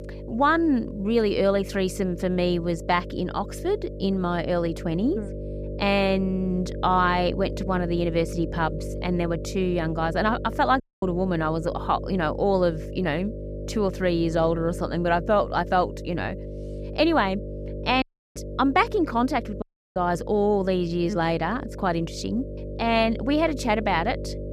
one really early threesome for me was back in Oxford in my early twenties. And I went to one of the university pubs, and there were two young guys. And I, I felt like older woman; I was, whole, you know, all of you know, two or three years older or something. But I felt, I felt, you know, anyway. And I'm back in contact with guys all these years later. It's quite interesting. And we had a chat about it.